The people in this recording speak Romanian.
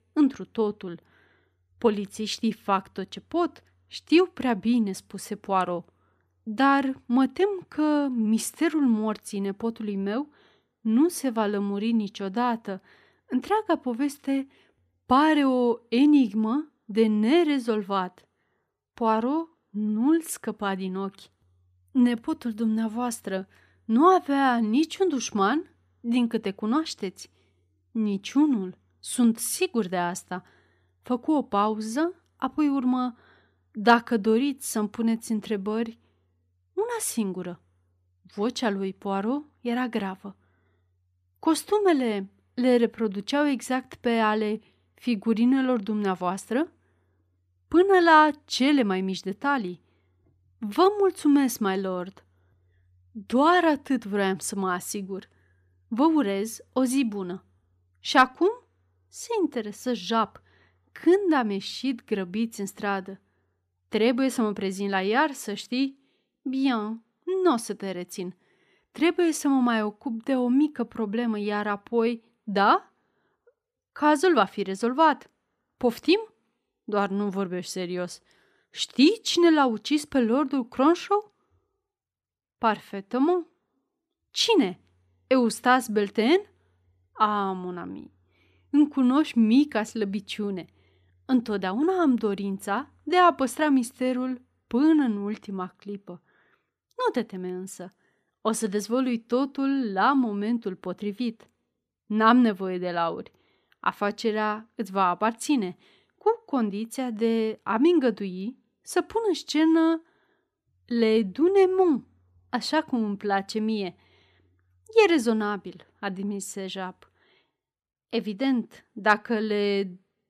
întru totul. Polițiștii fac tot ce pot, știu prea bine, spuse Poirot, dar mă tem că misterul morții nepotului meu nu se va lămuri niciodată. Întreaga poveste pare o enigmă de nerezolvat. Poirot nu-l scăpa din ochi. Nepotul dumneavoastră nu avea niciun dușman, din câte cunoașteți? Niciunul, sunt sigur de asta. Făcu o pauză, apoi urmă, dacă doriți să-mi puneți întrebări, una singură. Vocea lui Poirot era gravă. Costumele le reproduceau exact pe ale figurinelor dumneavoastră? Până la cele mai mici detalii. Vă mulțumesc, my lord! Doar atât vroiam să mă asigur. Vă urez o zi bună. Și acum se interesează jap când am ieșit grăbiți în stradă. Trebuie să mă prezin la iar, să știi? Bien, nu o să te rețin. Trebuie să mă mai ocup de o mică problemă, iar apoi, da? Cazul va fi rezolvat. Poftim? Doar nu vorbești serios. Știi cine l-a ucis pe lordul Cronshaw? Parfetă, mă. Cine? Eustas Belten? Am un ami. Îmi cunoști mica slăbiciune. Întotdeauna am dorința de a păstra misterul până în ultima clipă. Nu te teme însă o să dezvolui totul la momentul potrivit. N-am nevoie de lauri. Afacerea îți va aparține, cu condiția de a mingădui să pun în scenă le dune așa cum îmi place mie. E rezonabil, admise Jap. Evident, dacă le